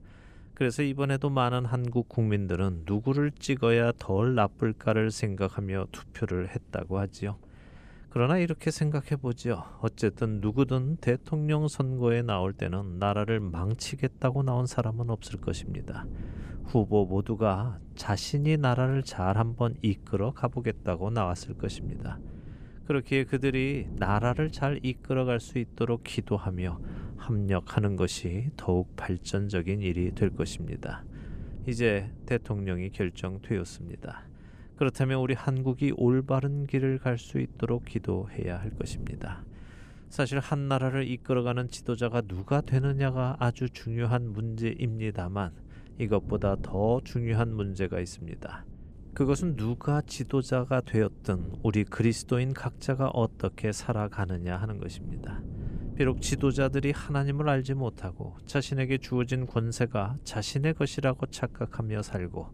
그래서 이번에도 많은 한국 국민들은 누구를 찍어야 덜 나쁠까를 생각하며 투표를 했다고 하지요. 그러나 이렇게 생각해 보지요. 어쨌든 누구든 대통령 선거에 나올 때는 나라를 망치겠다고 나온 사람은 없을 것입니다. 후보 모두가 자신이 나라를 잘 한번 이끌어 가보겠다고 나왔을 것입니다. 그렇게 그들이 나라를 잘 이끌어 갈수 있도록 기도하며 협력하는 것이 더욱 발전적인 일이 될 것입니다. 이제 대통령이 결정되었습니다. 그렇다면 우리 한국이 올바른 길을 갈수 있도록 기도해야 할 것입니다. 사실 한 나라를 이끌어 가는 지도자가 누가 되느냐가 아주 중요한 문제입니다만 이것보다 더 중요한 문제가 있습니다. 그것은 누가 지도자가 되었든 우리 그리스도인 각자가 어떻게 살아 가느냐 하는 것입니다. 비록 지도자들이 하나님을 알지 못하고 자신에게 주어진 권세가 자신의 것이라고 착각하며 살고